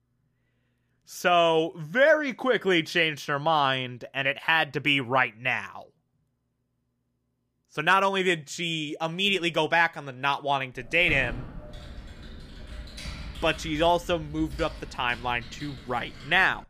So very quickly changed her mind and it had to be right now. So not only did she immediately go back on the not wanting to date him, but she also moved up the timeline to right now.